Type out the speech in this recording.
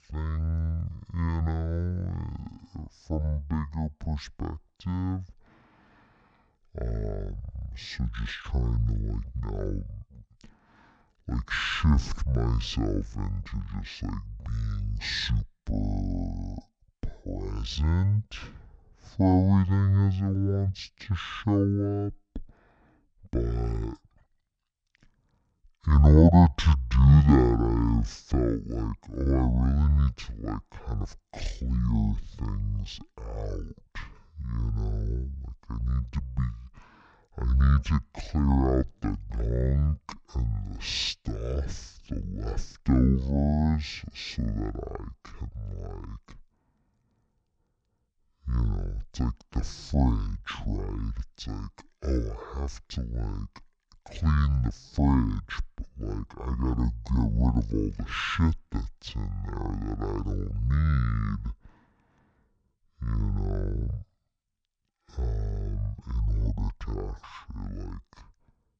you know from a bigger perspective um so just trying to like now like shift myself into just like being super present for everything as it wants to show up but in order to do that i have felt like oh i really need to like kind of clear things out you know like i need to be i need to clear out the gunk and the stuff the leftovers so that i can like you know it's like the fridge right it's like oh i have to like clean the fridge but like i gotta get rid of all the shit that's in there that i don't need you know um, in order to actually like